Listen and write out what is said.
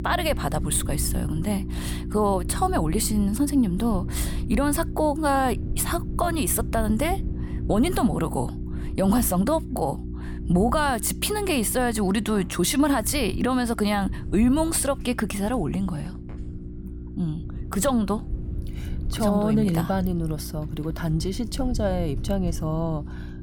받아볼 수가 있어요 근데 그거 처음에 올리신 선생님도 이런 사건과, 사건이 있었다는데 원인도 모르고 연관성도 없고 뭐가 짚히는게 있어야지 우리도 조심을 하지 이러면서 그냥 의몽스럽게그 기사를 올린 거예요. 그 정도? 저는 일반인으로서, 그리고 단지 시청자의 입장에서,